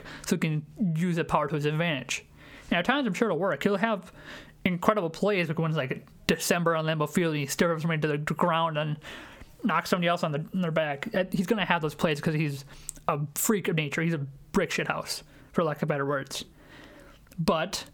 so he can use the power to his advantage. Now, at times, I'm sure it'll work. He'll have incredible plays like when it's like December on Lambeau Field and he stirs up into to the ground and Knock somebody else on, the, on their back. He's going to have those plays because he's a freak of nature. He's a brick shit house, for lack of better words. But